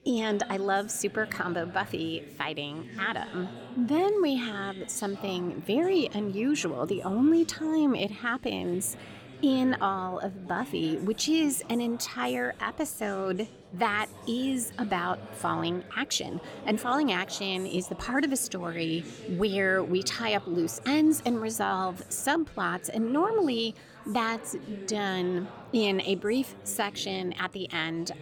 And I love Super Combo Buffy fighting Adam. Then we have something very unusual, the only time it happens in all of Buffy, which is an entire episode. That is about falling action. And falling action is the part of a story where we tie up loose ends and resolve subplots. And normally that's done in a brief section at the end